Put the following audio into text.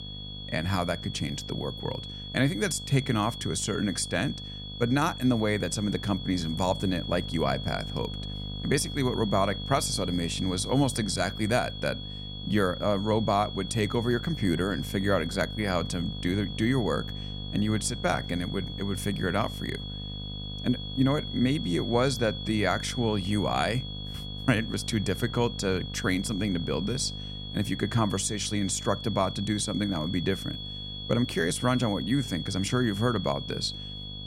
and how that could change the work world. And I think that's taken off to a certain extent, but not in the way that some of the companies involved in it, like UiPath, hoped. And basically what robotic process automation was almost exactly that, that your a robot would take over your computer and figure out exactly how to do, the, do your work, and you would sit back and it would, it would figure it out for you. And you know what, maybe it was that the actual UI, right, was too difficult to train something to build this. And if you could conversationally instruct a bot to do something, that would be different. But I'm curious, Ranjan, what you think, because I'm sure you've heard about this.